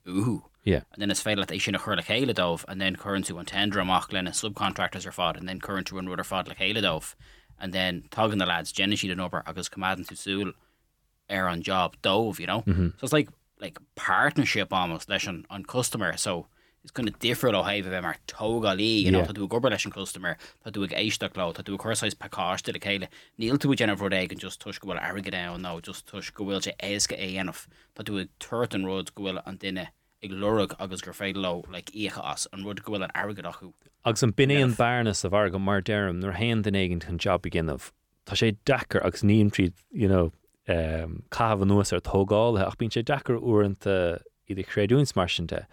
ooh. Yeah. And then it's failed at the shinna call like Dove, and then Current Want Tendra Mochlin and subcontractors are fought, and then current to one would fought like Halo Dove. And then Tog and the lads, Jenny she'd an upper Command mm-hmm. and Suel Air on job, dove, you know. So it's like like partnership almost, less on customer. So it's going of different. Oh, have them togal? You know, to do a gurbalish customer, to do a each low, to do a courtesize to the keela. Neil to a general road, just touch go well. no, now, just touch go well. Just get enough. To do a Thurston road, go and then a Luruk I guess low like chaos, and road go and An Arrigedow who. And an of Argon and Mearderum, they're hand the negan job again of. Touch Dakar daker You know, um cavanua or togal. I've been a weren't the. Either create